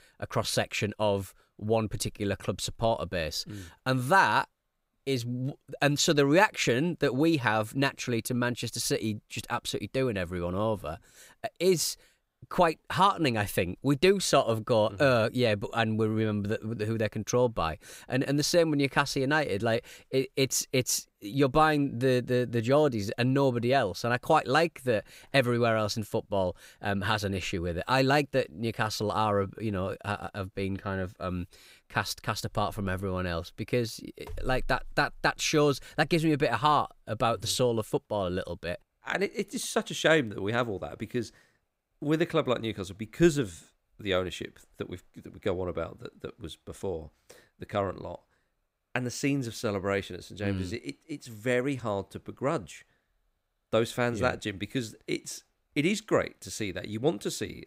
a cross section of one particular club supporter base, mm. and that. Is and so the reaction that we have naturally to Manchester City just absolutely doing everyone over is quite heartening. I think we do sort of go, mm-hmm. uh yeah, but and we remember the, who they're controlled by and and the same with Newcastle United. Like it, it's it's you're buying the, the, the Geordies and nobody else. And I quite like that. Everywhere else in football um has an issue with it. I like that Newcastle are you know have been kind of um. Cast, cast apart from everyone else because, like that, that that shows that gives me a bit of heart about the soul of football a little bit. And it, it is such a shame that we have all that because, with a club like Newcastle, because of the ownership that we've that we go on about that that was before, the current lot, and the scenes of celebration at St James's, mm. it it's very hard to begrudge those fans yeah. that Jim because it's. It is great to see that you want to see